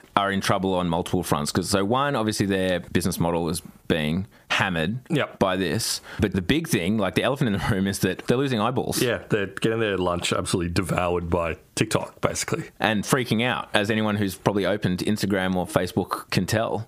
are in trouble on multiple fronts because so one obviously their business model is being hammered yep. by this but the big thing, like the elephant in the room, is that they're losing eyeballs. Yeah, they're getting their lunch absolutely devoured by TikTok, basically. And freaking out, as anyone who's probably opened Instagram or Facebook can tell.